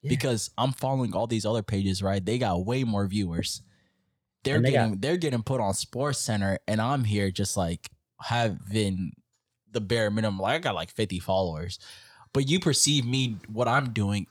because I'm following all these other pages, right? They got way more viewers. They're they getting got- they're getting put on Sports Center, and I'm here just like having. The bare minimum, like I got like fifty followers, but you perceive me what I'm doing